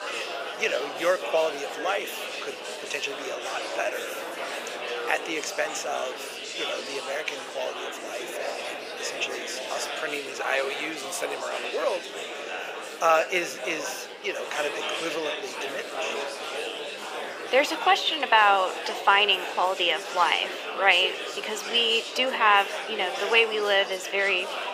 you know your quality of life could potentially be a lot better at the expense of you know the american quality of life and, and essentially us printing these ious and sending them around the world uh, is is you know kind of equivalently diminished there's a question about defining quality of life right because we do have you know the way we live is very